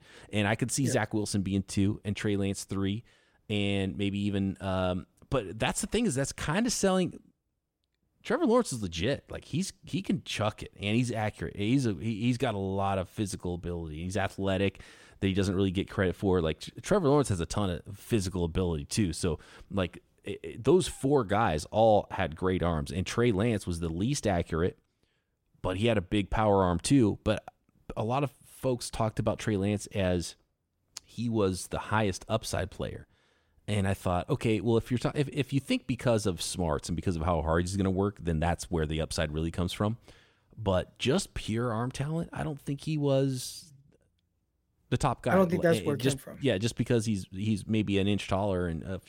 And I could see yeah. Zach Wilson being two and Trey Lance three, and maybe even um, – but that's the thing is that's kind of selling – Trevor Lawrence is legit. Like he's he can chuck it and he's accurate. He's he's got a lot of physical ability. He's athletic that he doesn't really get credit for. Like Trevor Lawrence has a ton of physical ability too. So like those four guys all had great arms. And Trey Lance was the least accurate, but he had a big power arm too. But a lot of folks talked about Trey Lance as he was the highest upside player. And I thought, okay, well, if you're ta- if, if you think because of smarts and because of how hard he's going to work, then that's where the upside really comes from. But just pure arm talent, I don't think he was the top guy. I don't think that's where it just, came from. Yeah, just because he's he's maybe an inch taller and a